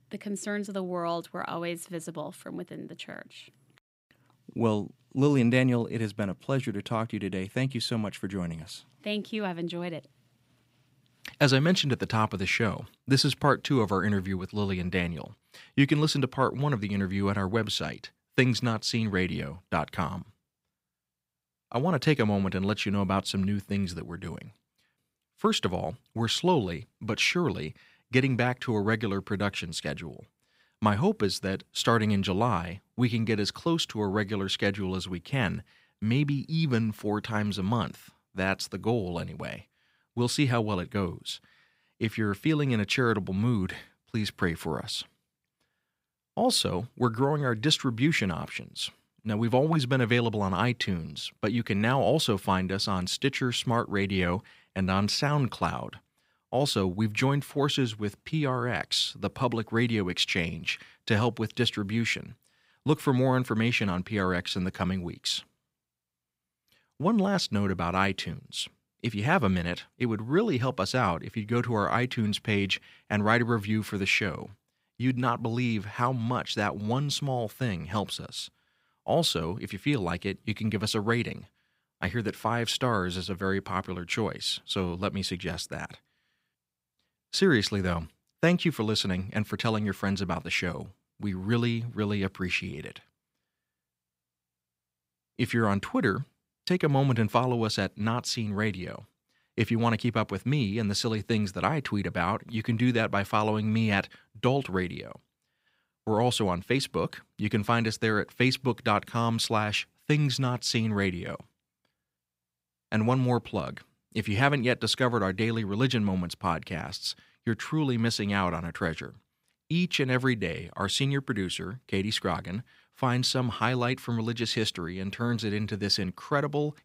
The concerns of the world were always visible from within the church. Well, Lily and Daniel, it has been a pleasure to talk to you today. Thank you so much for joining us. Thank you. I've enjoyed it. As I mentioned at the top of the show, this is part two of our interview with Lily and Daniel. You can listen to part one of the interview at our website. ThingsNotSeenRadio.com. I want to take a moment and let you know about some new things that we're doing. First of all, we're slowly, but surely, getting back to a regular production schedule. My hope is that, starting in July, we can get as close to a regular schedule as we can, maybe even four times a month. That's the goal, anyway. We'll see how well it goes. If you're feeling in a charitable mood, please pray for us. Also, we're growing our distribution options. Now, we've always been available on iTunes, but you can now also find us on Stitcher Smart Radio and on SoundCloud. Also, we've joined forces with PRX, the public radio exchange, to help with distribution. Look for more information on PRX in the coming weeks. One last note about iTunes. If you have a minute, it would really help us out if you'd go to our iTunes page and write a review for the show. You'd not believe how much that one small thing helps us. Also, if you feel like it, you can give us a rating. I hear that 5 stars is a very popular choice, so let me suggest that. Seriously though, thank you for listening and for telling your friends about the show. We really, really appreciate it. If you're on Twitter, take a moment and follow us at Not Seen Radio. If you want to keep up with me and the silly things that I tweet about, you can do that by following me at Dalt Radio. We're also on Facebook. You can find us there at facebook.com slash thingsnotseenradio. And one more plug. If you haven't yet discovered our daily Religion Moments podcasts, you're truly missing out on a treasure. Each and every day, our senior producer, Katie Scroggin, finds some highlight from religious history and turns it into this incredible,